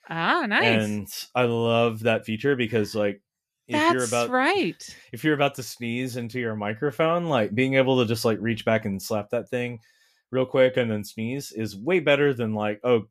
Ah, nice. And I love that feature because like, if That's you're about, right. If you're about to sneeze into your microphone, like being able to just like reach back and slap that thing real quick. And then sneeze is way better than like, Oh